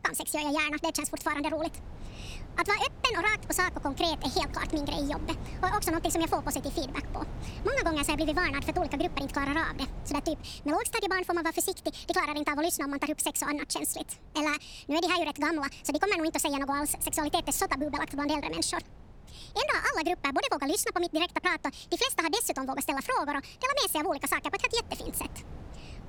om sex gör jag gärna. Det känns fortfarande roligt. Att vara öppen och rakt på sak och konkret är helt klart min grej. I jobbet. Och också någonting som jag får positiv feedback. på. Många gånger så har jag blivit varnad för att olika grupper inte klarar av det. Så där typ, med barn får man vara försiktig. De klarar inte av att lyssna om man tar upp sex och annat känsligt. Eller, nu är de är ju rätt gamla, så de kommer nog inte säga något alls. Sexualitet är så tabubelagt bland äldre. Människor. Ändå har alla grupper både vågat lyssna på mitt direkta prat och de flesta har dessutom vågat ställa frågor och dela med sig av olika saker. på ett helt jättefint sätt.